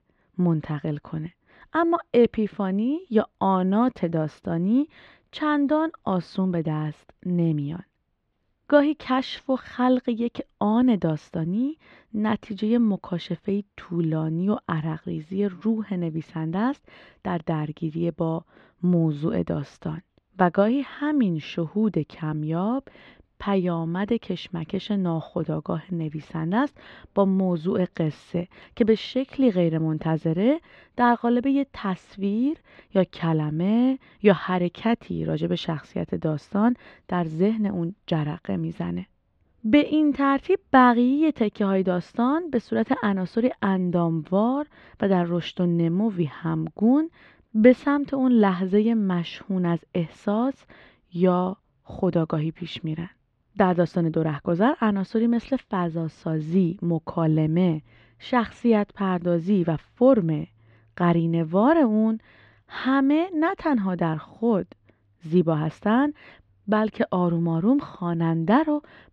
منتقل کنه اما اپیفانی یا آنات داستانی چندان آسون به دست نمیان. گاهی کشف و خلق یک آن داستانی نتیجه مکاشفه طولانی و عرقریزی روح نویسنده است در درگیری با موضوع داستان و گاهی همین شهود کمیاب پیامد کشمکش ناخداگاه نویسنده است با موضوع قصه که به شکلی غیرمنتظره در قالب یک تصویر یا کلمه یا حرکتی راجع به شخصیت داستان در ذهن اون جرقه میزنه به این ترتیب بقیه تکیه های داستان به صورت عناصری انداموار و در رشد و نمووی همگون به سمت اون لحظه مشهون از احساس یا خداگاهی پیش میرن. در داستان دو گذر عناصری مثل فضاسازی، مکالمه، شخصیت پردازی و فرم قرینوار اون همه نه تنها در خود زیبا هستند بلکه آروم آروم خاننده رو